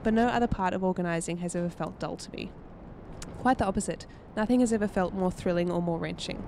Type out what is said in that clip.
but no other part of organising has ever felt dull to me. Quite the opposite. Nothing has ever felt more thrilling or more wrenching.